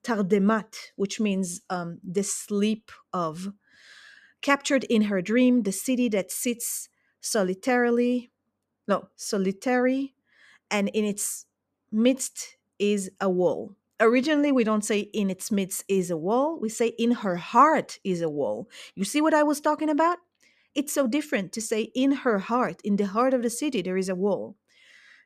tardemat, which means um the sleep of captured in her dream the city that sits solitarily no, solitary and in its midst is a wall. Originally we don't say in its midst is a wall, we say in her heart is a wall. You see what I was talking about? it's so different to say in her heart in the heart of the city there is a wall